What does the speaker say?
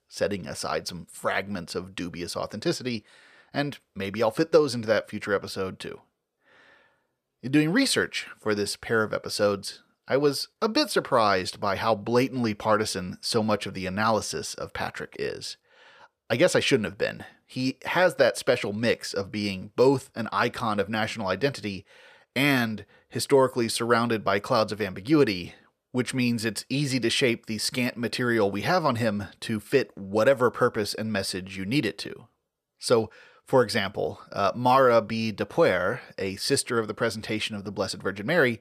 setting aside some fragments of dubious authenticity, and maybe I'll fit those into that future episode too. In doing research for this pair of episodes, I was a bit surprised by how blatantly partisan so much of the analysis of Patrick is. I guess I shouldn't have been. He has that special mix of being both an icon of national identity and Historically surrounded by clouds of ambiguity, which means it's easy to shape the scant material we have on him to fit whatever purpose and message you need it to. So, for example, uh, Mara B. Dupuer, a sister of the presentation of the Blessed Virgin Mary,